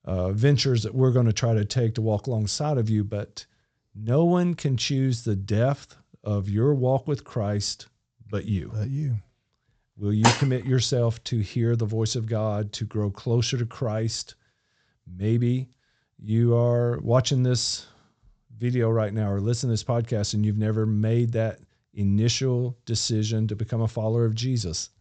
uh, ventures that we're going to try to take to walk alongside of you, but no one can choose the depth of your walk with Christ, but you but you. Will you commit yourself to hear the voice of God, to grow closer to Christ? Maybe you are watching this video right now or listening to this podcast and you've never made that initial decision to become a follower of Jesus.